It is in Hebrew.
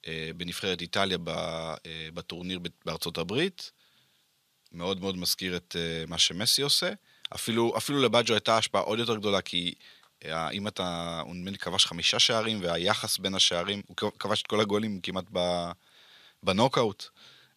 בנבחרת איטליה uh, בטורניר בארצות הברית מאוד מאוד מזכיר את uh, מה שמסי עושה. אפילו, אפילו לבאג'ו הייתה השפעה עוד יותר גדולה, כי uh, אם אתה, הוא נדמה לי כבש חמישה שערים, והיחס בין השערים, הוא כבש את כל הגולים כמעט בנוקאוט.